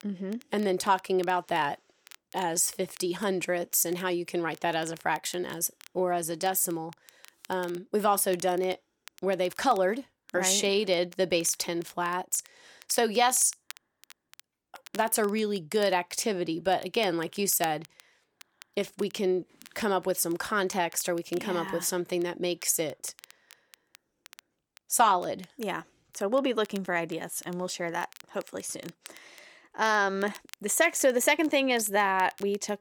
mm-hmm. and then talking about that as 50 hundredths and how you can write that as a fraction as or as a decimal um, we've also done it where they've colored or right. shaded the base 10 flats so yes that's a really good activity but again like you said if we can come up with some context or we can yeah. come up with something that makes it solid yeah so we'll be looking for ideas and we'll share that hopefully soon um the sex so the second thing is that we